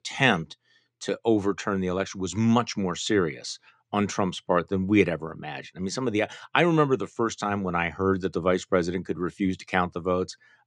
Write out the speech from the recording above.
to overturn the election was much more serious on Trump's part than we had ever imagined. I mean, some of the—I remember the first time when I heard that the vice president could refuse to count the votes.